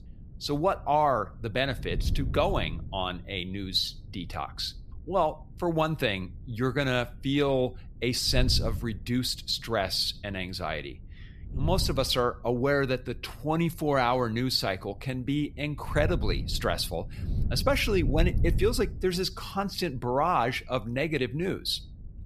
So, what are the benefits to going on a news detox? Well, for one thing, you're going to feel a sense of reduced stress and anxiety. Most of us are aware that the 24 hour news cycle can be incredibly stressful, especially when it feels like there's this constant barrage of negative news.